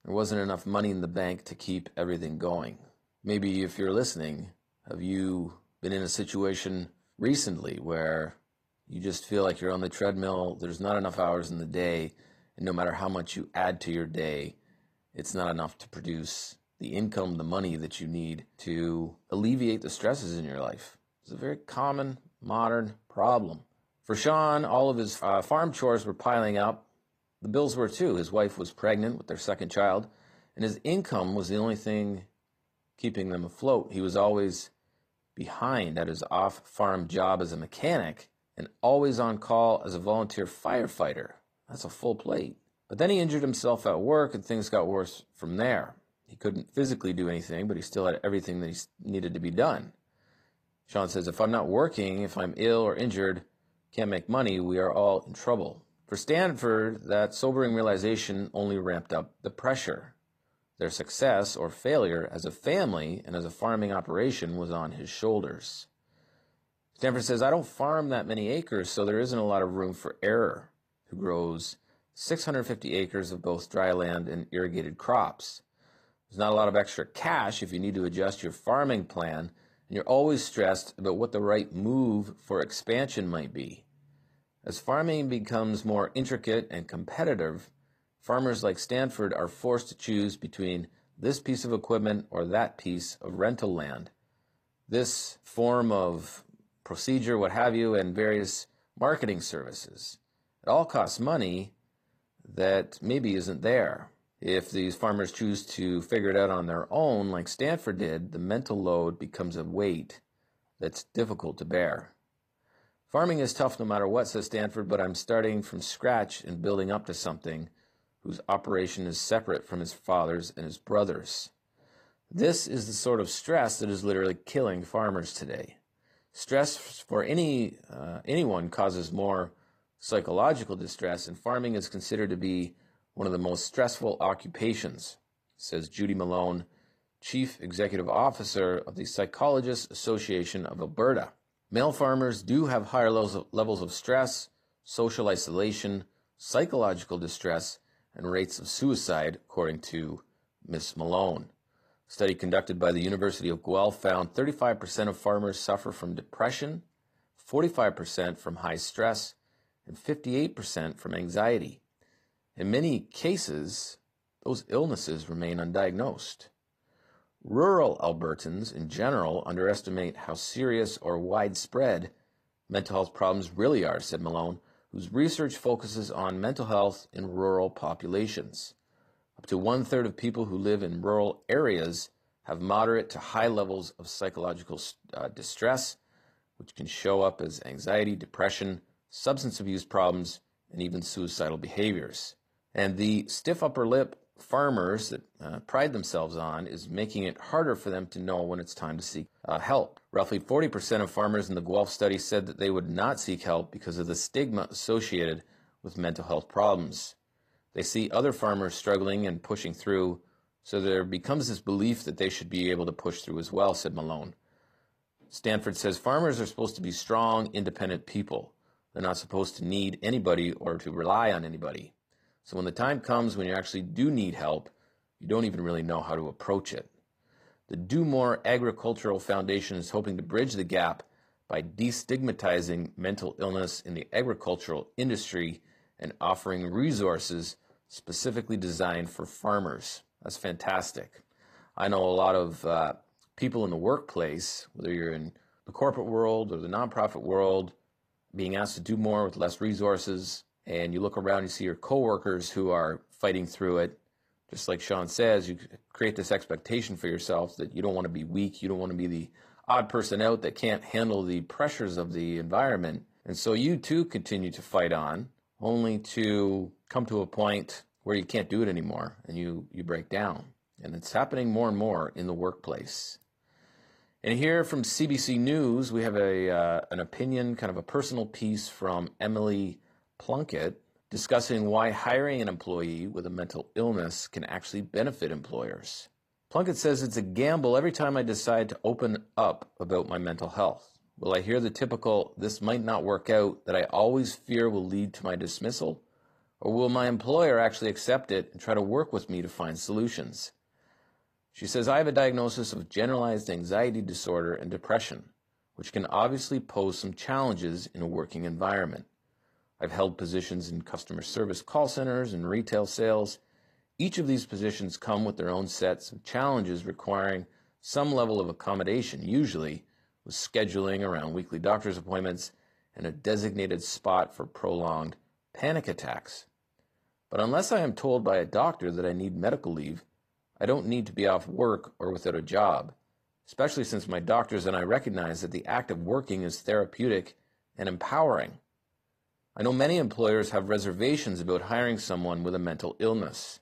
There wasn't enough money in the bank to keep everything going. Maybe if you're listening, have you been in a situation recently where you just feel like you're on the treadmill? There's not enough hours in the day. And no matter how much you add to your day, it's not enough to produce the income, the money that you need to alleviate the stresses in your life. It's a very common modern problem. For Sean, all of his uh, farm chores were piling up. The bills were too. His wife was pregnant with their second child, and his income was the only thing keeping them afloat. He was always behind at his off-farm job as a mechanic and always on call as a volunteer firefighter. That's a full plate. But then he injured himself at work, and things got worse from there. He couldn't physically do anything, but he still had everything that he needed to be done. Sean says, "If I'm not working, if I'm ill or injured, can't make money, we are all in trouble. For Stanford, that sobering realization only ramped up the pressure. Their success or failure as a family and as a farming operation was on his shoulders. Stanford says, I don't farm that many acres, so there isn't a lot of room for error, who grows 650 acres of both dry land and irrigated crops. There's not a lot of extra cash if you need to adjust your farming plan you're always stressed about what the right move for expansion might be as farming becomes more intricate and competitive farmers like stanford are forced to choose between this piece of equipment or that piece of rental land this form of procedure what have you and various marketing services it all costs money that maybe isn't there if these farmers choose to figure it out on their own, like Stanford did, the mental load becomes a weight that's difficult to bear. Farming is tough no matter what, says Stanford, but I'm starting from scratch and building up to something whose operation is separate from his father's and his brother's. This is the sort of stress that is literally killing farmers today. Stress for any, uh, anyone causes more psychological distress, and farming is considered to be one of the most stressful occupations says judy malone chief executive officer of the psychologists association of alberta male farmers do have higher levels of stress social isolation psychological distress and rates of suicide according to ms malone a study conducted by the university of guelph found 35% of farmers suffer from depression 45% from high stress and 58% from anxiety in many cases, those illnesses remain undiagnosed. Rural Albertans in general underestimate how serious or widespread mental health problems really are, said Malone, whose research focuses on mental health in rural populations. Up to one third of people who live in rural areas have moderate to high levels of psychological uh, distress, which can show up as anxiety, depression, substance abuse problems, and even suicidal behaviors. And the stiff upper lip farmers that uh, pride themselves on is making it harder for them to know when it's time to seek uh, help. Roughly 40% of farmers in the Guelph study said that they would not seek help because of the stigma associated with mental health problems. They see other farmers struggling and pushing through, so there becomes this belief that they should be able to push through as well, said Malone. Stanford says farmers are supposed to be strong, independent people. They're not supposed to need anybody or to rely on anybody. So, when the time comes when you actually do need help, you don't even really know how to approach it. The Do More Agricultural Foundation is hoping to bridge the gap by destigmatizing mental illness in the agricultural industry and offering resources specifically designed for farmers. That's fantastic. I know a lot of uh, people in the workplace, whether you're in the corporate world or the nonprofit world, being asked to do more with less resources. And you look around, and you see your coworkers who are fighting through it, just like Sean says. You create this expectation for yourself that you don't want to be weak, you don't want to be the odd person out that can't handle the pressures of the environment, and so you too continue to fight on, only to come to a point where you can't do it anymore, and you you break down, and it's happening more and more in the workplace. And here from CBC News, we have a, uh, an opinion, kind of a personal piece from Emily. Plunkett discussing why hiring an employee with a mental illness can actually benefit employers. Plunkett says it's a gamble every time I decide to open up about my mental health. Will I hear the typical, this might not work out, that I always fear will lead to my dismissal? Or will my employer actually accept it and try to work with me to find solutions? She says, I have a diagnosis of generalized anxiety disorder and depression, which can obviously pose some challenges in a working environment i've held positions in customer service call centers and retail sales. each of these positions come with their own sets of challenges requiring some level of accommodation, usually with scheduling around weekly doctor's appointments and a designated spot for prolonged panic attacks. but unless i am told by a doctor that i need medical leave, i don't need to be off work or without a job, especially since my doctors and i recognize that the act of working is therapeutic and empowering. I know many employers have reservations about hiring someone with a mental illness.